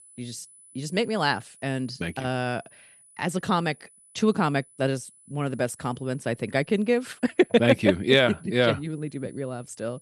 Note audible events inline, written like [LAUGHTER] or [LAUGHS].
you just, you just make me laugh. And, uh, as a comic to a comic, that is one of the best compliments I think I can give. [LAUGHS] Thank you. Yeah. Yeah. [LAUGHS] you really do make me laugh still.